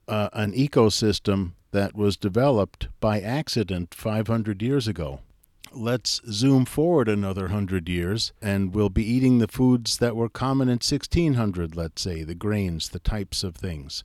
an ecosystem that was developed by accident 500 years ago. Let's zoom forward another hundred years and we'll be eating the foods that were common in 1600, let's say, the grains, the types of things.